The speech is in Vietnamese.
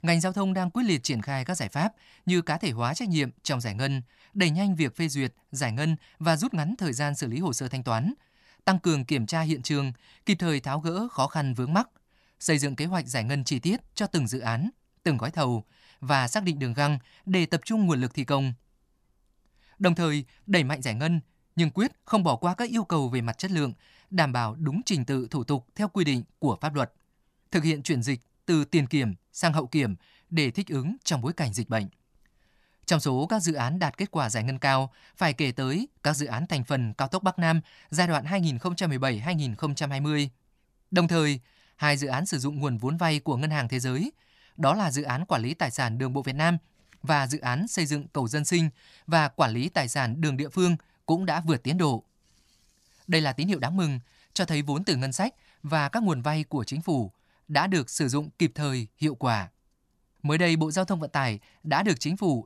ngành giao thông đang quyết liệt triển khai các giải pháp như cá thể hóa trách nhiệm trong giải ngân đẩy nhanh việc phê duyệt giải ngân và rút ngắn thời gian xử lý hồ sơ thanh toán tăng cường kiểm tra hiện trường kịp thời tháo gỡ khó khăn vướng mắt xây dựng kế hoạch giải ngân chi tiết cho từng dự án từng gói thầu và xác định đường găng để tập trung nguồn lực thi công đồng thời đẩy mạnh giải ngân nhưng quyết không bỏ qua các yêu cầu về mặt chất lượng đảm bảo đúng trình tự thủ tục theo quy định của pháp luật thực hiện chuyển dịch từ tiền kiểm sang hậu kiểm để thích ứng trong bối cảnh dịch bệnh. Trong số các dự án đạt kết quả giải ngân cao, phải kể tới các dự án thành phần cao tốc Bắc Nam giai đoạn 2017-2020. Đồng thời, hai dự án sử dụng nguồn vốn vay của Ngân hàng Thế giới, đó là dự án quản lý tài sản đường bộ Việt Nam và dự án xây dựng cầu dân sinh và quản lý tài sản đường địa phương cũng đã vượt tiến độ. Đây là tín hiệu đáng mừng, cho thấy vốn từ ngân sách và các nguồn vay của chính phủ đã được sử dụng kịp thời hiệu quả. Mới đây bộ giao thông vận tải đã được chính phủ